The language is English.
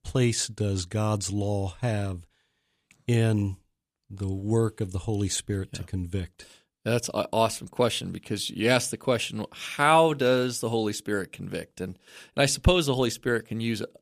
place does God's law have in the work of the Holy Spirit yeah. to convict? That's an awesome question because you ask the question, "How does the Holy Spirit convict?" And, and I suppose the Holy Spirit can use